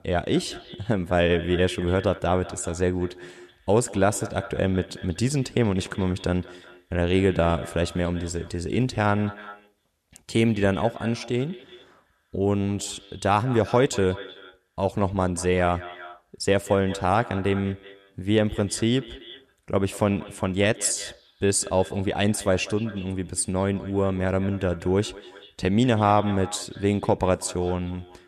eher ich, weil, wie ihr schon gehört habt, David ist da sehr gut ausgelastet aktuell mit, mit diesen Themen. Und ich kümmere mich dann in der Regel da vielleicht mehr um diese, diese internen Themen, die dann auch anstehen. Und da haben wir heute. Auch nochmal einen sehr, sehr vollen Tag, an dem wir im Prinzip, glaube ich, von, von jetzt bis auf irgendwie ein, zwei Stunden, irgendwie bis 9 Uhr, mehr oder minder durch, Termine haben mit, wegen Kooperationen,